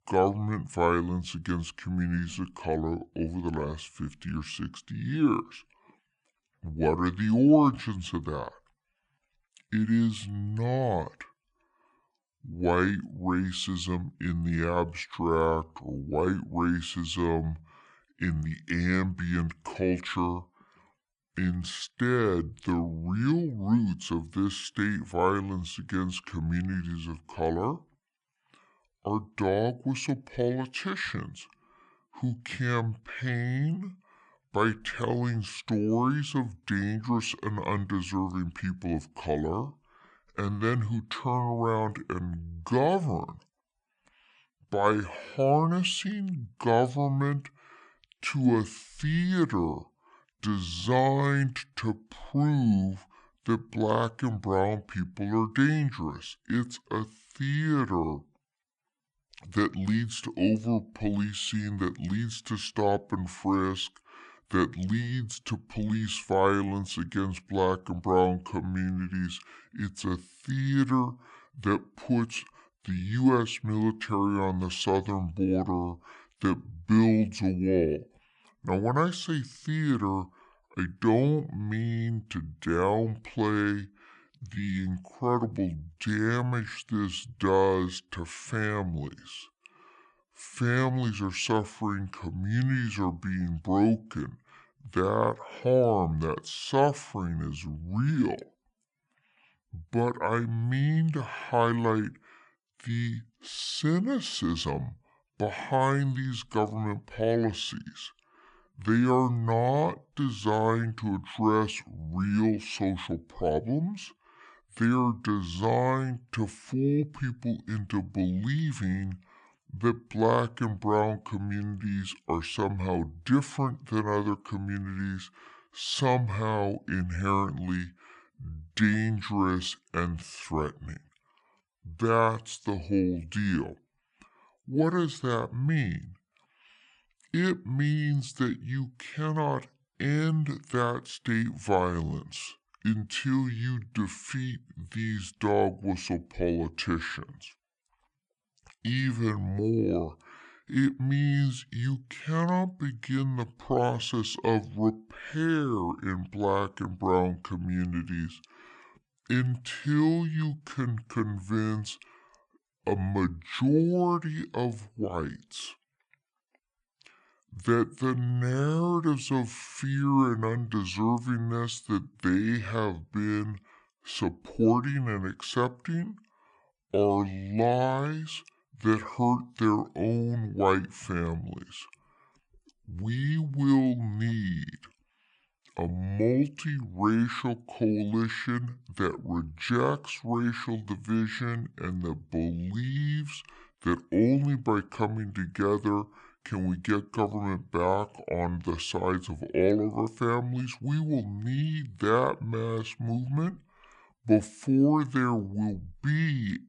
government violence against communities of color over the last 50 or 60 years. What are the origins of that? It is not white racism in the abstract or white racism in the ambient culture. Instead, the real roots of this state violence against communities of color are dog whistle politicians who campaign by telling stories of dangerous and undeserving people of color, and then who turn around and govern by harnessing government to a theater. Designed to prove that black and brown people are dangerous. It's a theater that leads to over policing, that leads to stop and frisk, that leads to police violence against black and brown communities. It's a theater that puts the US military on the southern border, that builds a wall. Now, when I say theater, I don't mean to downplay the incredible damage this does to families. Families are suffering, communities are being broken. That harm, that suffering is real. But I mean to highlight the cynicism behind these government policies. They are not designed to address real social problems, they are designed to fool people into believing that black and brown communities are somehow different than other communities, somehow inherently dangerous and threatening. That's the whole deal. What does that mean? It means that you cannot end that state violence until you defeat these dog whistle politicians. Even more, it means you cannot begin the process of repair in black and brown communities until you can convince a majority of whites that the narratives of fear and undeservingness that they have been supporting and accepting. Are lies that hurt their own white families. We will need a multiracial coalition that rejects racial division and that believes that only by coming together can we get government back on the sides of all of our families. We will need that mass movement before there will be